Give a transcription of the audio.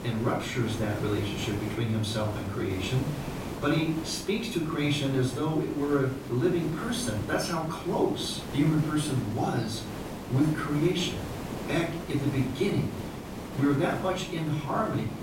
and ruptures that relationship between himself and creation, but he speaks to creation as though it were a living person. That's how close the human person was with creation back at the beginning. We were that much in harmony